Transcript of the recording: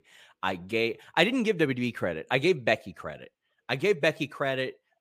I gave I didn't give WWE credit. I gave Becky credit. I gave Becky credit